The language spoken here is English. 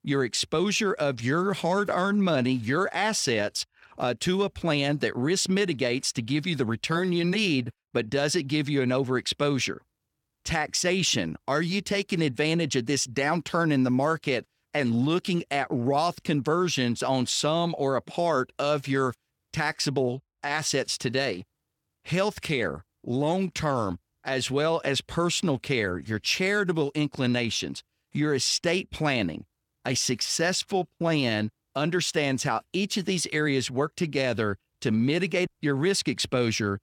your exposure of your hard earned money, your assets, uh, to a plan that risk mitigates to give you the return you need, but does it give you an overexposure? Taxation. Are you taking advantage of this downturn in the market and looking at Roth conversions on some or a part of your taxable assets today? Health care, long term, as well as personal care, your charitable inclinations, your estate planning. A successful plan understands how each of these areas work together to mitigate your risk exposure,